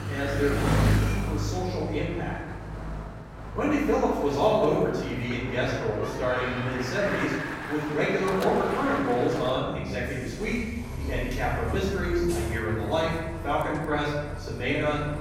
as their VP for social impact. Wendy Phillips was all over TV in guest roles starting in the mid 70s with regular or recurring roles on Executive Suite, The Eddie Capra Mysteries, A Year in the Life, Falcon Crest, Savannah,